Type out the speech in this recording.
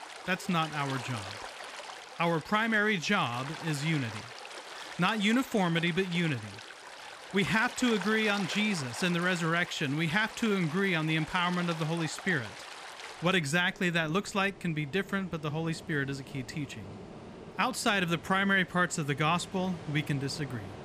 that's not our job. Our primary job is unity. Not uniformity, but unity. We have to agree on Jesus and the resurrection. We have to agree on the empowerment of the Holy Spirit. What exactly that looks like can be different, but the Holy Spirit is a key teaching. Outside of the primary parts of the Gospel, we can disagree.